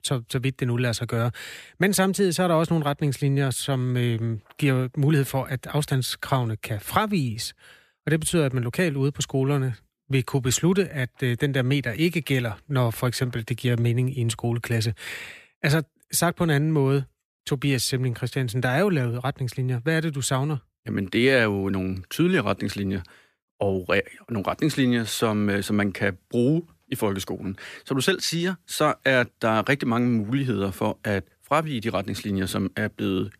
så vidt det nu lader sig gøre. Men samtidig så er der også nogle retningslinjer, som øh, giver mulighed for, at afstandskravene kan fravises. Og det betyder, at man lokalt ude på skolerne vil kunne beslutte, at øh, den der meter ikke gælder, når for eksempel det giver mening i en skoleklasse. Altså sagt på en anden måde, Tobias Simling Christiansen, der er jo lavet retningslinjer. Hvad er det, du savner? Jamen det er jo nogle tydelige retningslinjer, og, re- og nogle retningslinjer, som, som man kan bruge i folkeskolen. Som du selv siger, så er der rigtig mange muligheder for at fravige de retningslinjer, som er blevet